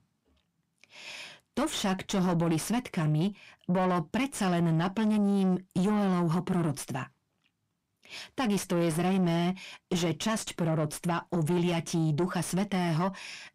To však, čoho boli svetkami, bolo predsa len naplnením Joelovho proroctva. Takisto je zrejmé, že časť proroctva o vyliatí Ducha Svätého